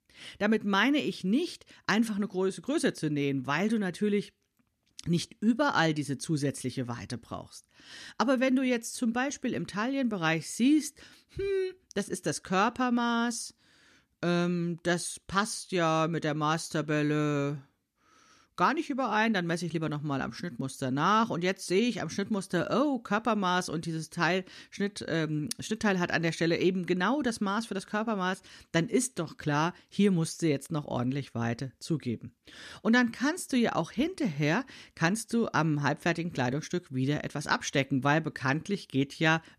Damit meine ich nicht, einfach eine Größe größer zu nähen, weil du natürlich nicht überall diese zusätzliche Weite brauchst. Aber wenn du jetzt zum Beispiel im Talienbereich siehst, hm, das ist das Körpermaß, ähm, das passt ja mit der Maßtabelle gar nicht überein, dann messe ich lieber nochmal am Schnittmuster nach und jetzt sehe ich am Schnittmuster, oh, Körpermaß und dieses Teil, Schnitt, ähm, Schnittteil hat an der Stelle eben genau das Maß für das Körpermaß, dann ist doch klar, hier musst du jetzt noch ordentlich weiter zugeben. Und dann kannst du ja auch hinterher, kannst du am halbfertigen Kleidungsstück wieder etwas abstecken, weil bekanntlich geht ja